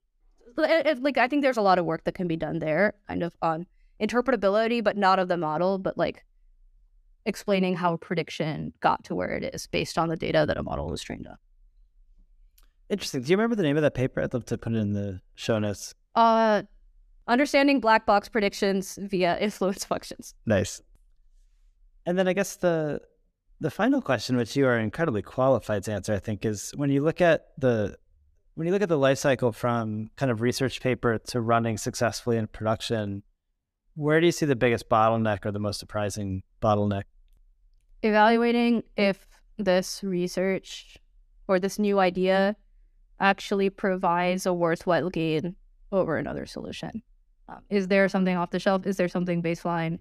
Like I think there's a lot of work that can be done there, kind of on interpretability, but not of the model, but like explaining how a prediction got to where it is based on the data that a model was trained on. Interesting. Do you remember the name of that paper? I'd love to put it in the show notes. Uh. Understanding black box predictions via influence functions. Nice. And then I guess the the final question, which you are incredibly qualified to answer, I think, is when you look at the when you look at the life cycle from kind of research paper to running successfully in production, where do you see the biggest bottleneck or the most surprising bottleneck? Evaluating if this research or this new idea actually provides a worthwhile gain over another solution. Um, is there something off the shelf is there something baseline